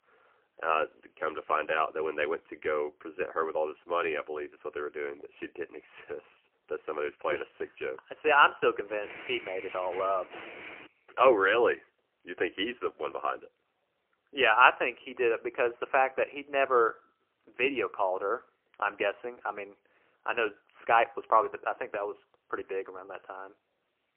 Uh, come to find out that when they went to go present her with all this money, I believe is what they were doing, that she didn't exist. That somebody was playing a sick joke. See, I'm still convinced he made it all up. Oh, really? You think he's the one behind it? Yeah, I think he did it because the fact that he'd never video called her. I'm guessing. I mean, I know Skype was probably the. I think that was pretty big around that time